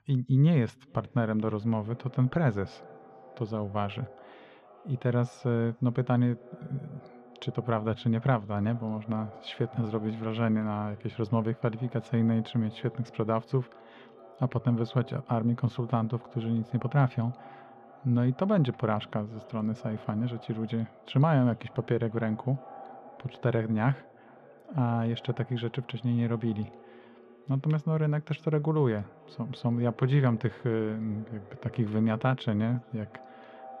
i nie jest partnerem do rozmowy, to ten prezes to zauważy. I teraz no, pytanie, czy to prawda, czy nieprawda, nie? Bo można świetnie zrobić wrażenie na jakiejś rozmowie kwalifikacyjnej, czy mieć świetnych sprzedawców, a potem wysłać armię konsultantów, którzy nic nie potrafią. No, i to będzie porażka ze strony SAIFA, że ci ludzie trzymają jakiś papierek w ręku po czterech dniach, a jeszcze takich rzeczy wcześniej nie robili. Natomiast no, rynek też to reguluje. Są, są, ja podziwiam tych y, jakby takich wymiataczy, nie? Jak